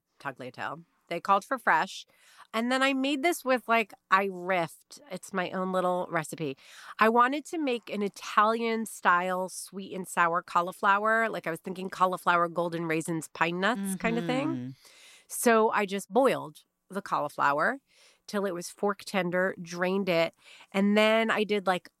tagliatelle. They called for fresh. And then I made this with like, I riffed. It's my own little recipe. I wanted to make an Italian style sweet and sour cauliflower. Like I was thinking cauliflower, golden raisins, pine nuts mm-hmm. kind of thing. So I just boiled the cauliflower till it was fork tender, drained it. And then I did like